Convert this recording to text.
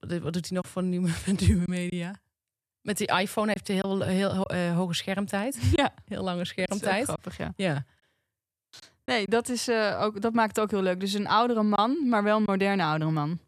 Wat doet hij nog voor nieuwe media? Met die iPhone heeft hij heel, heel, heel uh, hoge schermtijd. Ja, heel lange schermtijd. Grappig, ja. ja. Nee, dat, is, uh, ook, dat maakt het ook heel leuk. Dus een oudere man, maar wel een moderne oudere man.